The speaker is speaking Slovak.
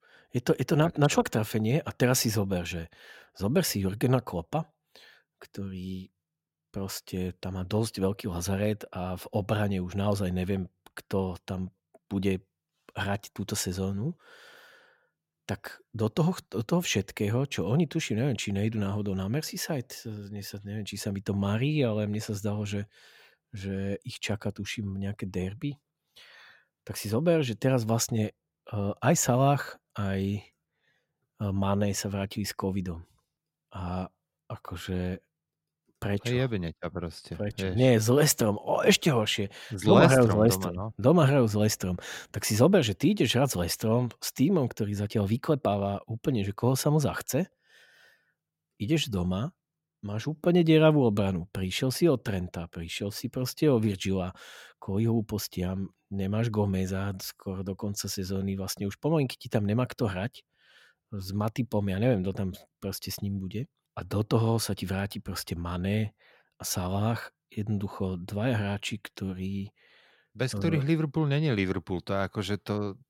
Je to, je to načlak na trafenie a teraz si zober, že zober si Jurgena Klopa, ktorý proste tam má dosť veľký lazaret a v obrane už naozaj neviem, kto tam bude hrať túto sezónu. Tak do toho, do toho všetkého, čo oni tuší, neviem, či nejdu náhodou na Merseyside, neviem, či sa mi to marí, ale mne sa zdalo, že, že ich čaká tuším nejaké derby. Tak si zober, že teraz vlastne aj Salah aj Mane sa vrátili s covidom. A akože prečo? A jebe neťa proste. Prečo? Vieš. Nie, s Lestrom. O, ešte horšie. S hrajú z doma no? hrajú s Lestrom. Doma, tak si zober, že ty ideš hrať s Lestrom, s týmom, ktorý zatiaľ vyklepáva úplne, že koho sa mu zachce. Ideš doma, máš úplne deravú obranu. Prišiel si o Trenta, prišiel si proste o Virgila. Koho ju upostiam, nemáš Gomeza skoro do konca sezóny, vlastne už pomalinky ti tam nemá kto hrať s Matipom, ja neviem, kto tam proste s ním bude. A do toho sa ti vráti proste Mané a Salah, jednoducho dva hráči, ktorí... Bez ktorých Liverpool není Liverpool, to je ako, že to,